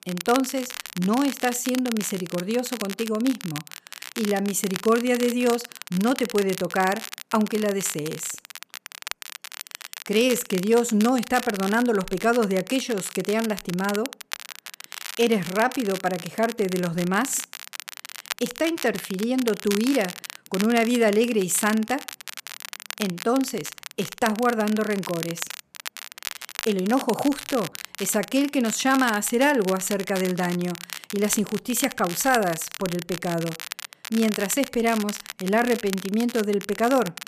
Entonces no estás siendo misericordioso contigo mismo, y la misericordia de Dios no te puede tocar aunque la desees. ¿Crees que Dios no está perdonando los pecados de aquellos que te han lastimado? ¿Eres rápido para quejarte de los demás? ¿Está interfiriendo tu ira con una vida alegre y santa? Entonces estás guardando rencores. El enojo justo es aquel que nos llama a hacer algo acerca del daño y las injusticias causadas por el pecado mientras esperamos el arrepentimiento del pecador.